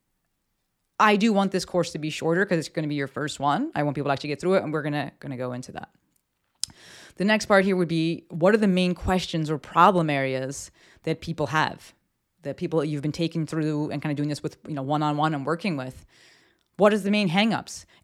I do want this course to be shorter because it's going to be your first one. I want people to actually get through it and we're going to go into that. The next part here would be what are the main questions or problem areas that people have that people that you've been taking through and kind of doing this with, you know, one-on-one and working with what is the main hangups